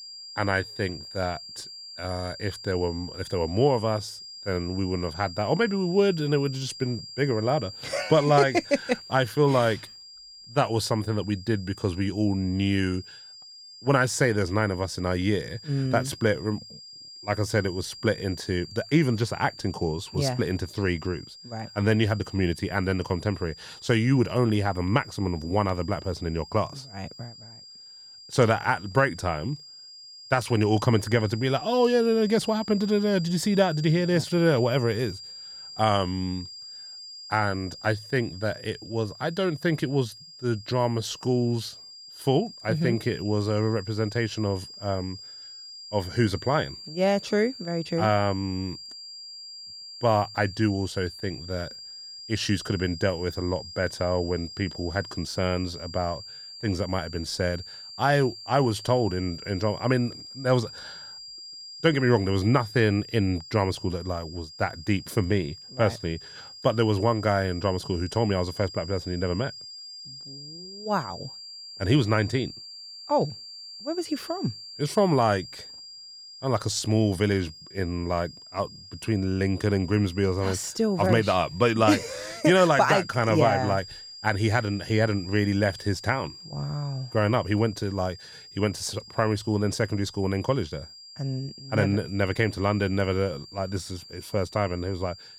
and i think that uh, if there were if there were more of us then we wouldn't have had that or maybe we would and it would have just been bigger and louder but like i feel like that was something that we did because we all knew when i say there's nine of us in our year mm. that split like i said it was split into the even just the acting course was yeah. split into three groups right. and then you had the community and then the contemporary so you would only have a maximum of one other black person in your class right right right so that at break time that's when you're all coming together to be like oh yeah no, no, guess what happened did you see that did you hear this whatever it is um and i think that it was i don't think it was the drama school's fault mm-hmm. i think it was a representation of um of who's applying yeah true very true um but i do also think that issues could have been dealt with a lot better when people had concerns about things that might have been said i I was told in, in drama i mean there was don't get me wrong there was nothing in drama school that like was that deep for me right. personally but there was one guy in drama school who told me i was the first black person he'd never met wow and he was 19 oh where was he from he's from like, I don't know, like a small village in like out between lincoln and grimsby or something still i've very made that up but like you know like but that I, kind of yeah. vibe like And he hadn't he hadn't really left his town. Wow! Growing up, he went to like he went to primary school and then secondary school and then college there, and and then never came to London. Never like this is his first time, and he was like,